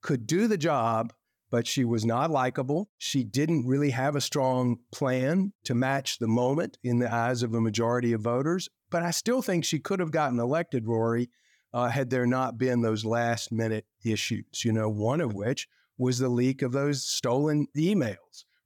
could do the job, but she was not likable. She didn't really have a strong plan to match the moment in the eyes of a majority of voters. But I still think she could have gotten elected, Rory, uh, had there not been those last minute issues, you know, one of which was the leak of those stolen emails,